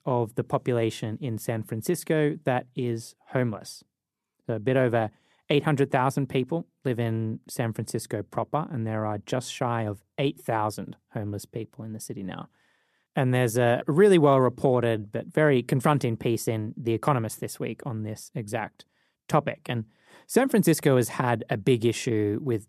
of the population in San Francisco that is homeless. So a bit over 800,000 people live in San Francisco proper, and there are just shy of 8,000 homeless people in the city now. And there's a really well reported but very confronting piece in The Economist this week on this exact topic and san francisco has had a big issue with